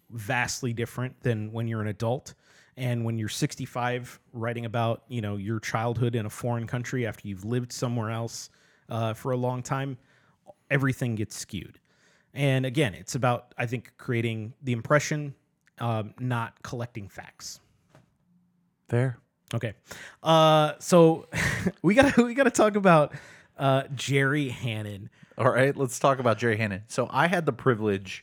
vastly different than when you're an adult. And when you're 65, writing about you know your childhood in a foreign country after you've lived somewhere else uh, for a long time, everything gets skewed. And again, it's about I think creating the impression. Um, not collecting facts. Fair. Okay. Uh, so we got to we got to talk about uh, Jerry Hannon. All right. Let's talk about Jerry Hannon. So I had the privilege